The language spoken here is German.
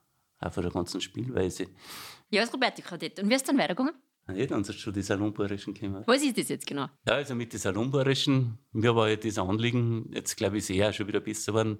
viel der ganzen Spielweise. Ja, Robert. Und wie ist es dann weitergegangen? Nee, dann sind schon die alomborischen Klima. Was ist das jetzt genau? Ja, also mit den alomborischen. Mir war jetzt halt dieses Anliegen jetzt glaube ich sehr schon wieder besser geworden,